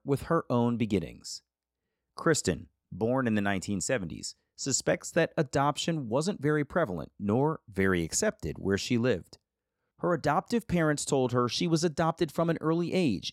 with her own beginnings. Kristen, born in the 1970s, suspects that adoption wasn't very prevalent nor very accepted where she lived. Her adoptive parents told her she was adopted from an early age